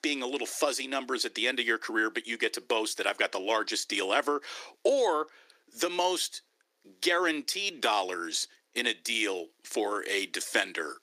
being a little fuzzy numbers at the end of your career, but you get to boast that I've got the largest deal ever. Or the most guaranteed dollars in a deal for a defender.